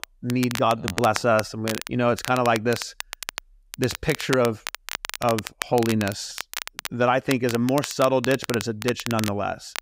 need God oh. to bless us, and we, you know, it's kind of like this this picture of of holiness. That I think is a more subtle ditch, but it's a ditch nonetheless.